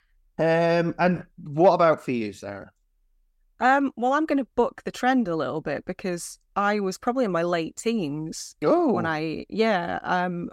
um, and what about for you sarah um, well, I'm going to book the trend a little bit because I was probably in my late teens Ooh. when I, yeah, um,